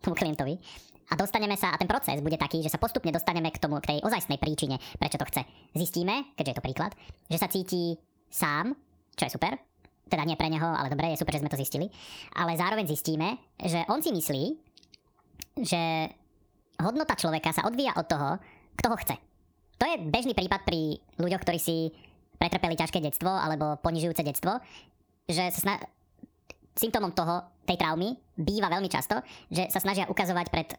tomu klientovi. A dostaneme sa a ten proces bude taký, že sa postupne dostaneme k tomu, k tej ozajstnej príčine, prečo to chce. Zistíme, keďže je to príklad, že sa cíti sám, čo je super. Teda nie pre neho, ale dobre, je super, že sme to zistili. Ale zároveň zistíme, že on si myslí, že hodnota človeka sa odvíja od toho, kto ho chce. To je bežný prípad pri ľuďoch, ktorí si pretrpeli ťažké detstvo alebo ponižujúce detstvo, že snaž... symptómom toho, tej traumy, býva veľmi často, že sa snažia ukazovať pred